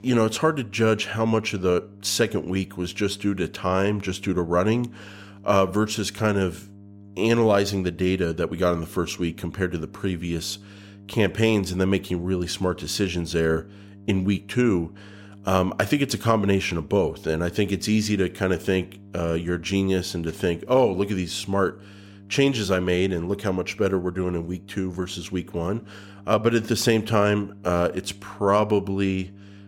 you know, it's hard to judge how much of the second week was just due to time, just due to running, uh, versus kind of. Analyzing the data that we got in the first week compared to the previous campaigns, and then making really smart decisions there in week two, um, I think it's a combination of both. And I think it's easy to kind of think uh, you're a genius and to think, "Oh, look at these smart changes I made, and look how much better we're doing in week two versus week one." Uh, but at the same time, uh, it's probably